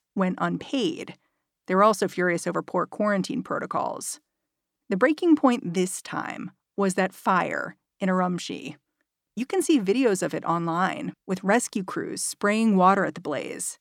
went unpaid they were also furious over poor quarantine protocols. the breaking point this time was that fire in arumshi you can see videos of it online with rescue crews spraying water at the blaze